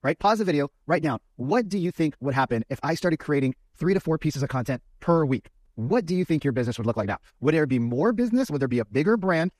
Right? Pause the video, write down what do you think would happen if i started creating three to four pieces of content per week what do you think your business would look like now would there be more business would there be a bigger brand